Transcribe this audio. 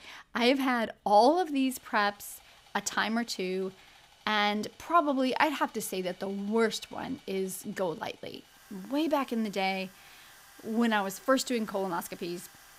I've had all of these preps a time or two, and probably I'd have to say that the worst one is Go Lightly. Way back in the day, when I was first doing colonoscopies,